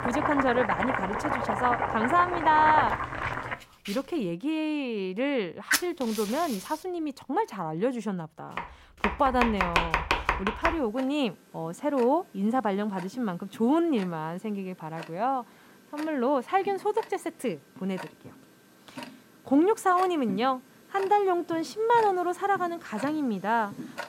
부족한 저를 많이 가르쳐 주셔서 감사합니다. 이렇게 얘기를 하실 정도면 이 사수님이 정말 잘 알려 주셨나 보다. 복 받았네요. 우리 파리오구 님, 어, 새로 인사 발령 받으신 만큼 좋은 일만 생기길 바라고요. 선물로 살균 소독제 세트 보내 드릴게요. 공육 사원님은요. 한달 용돈 10만 원으로 살아가는 가장입니다.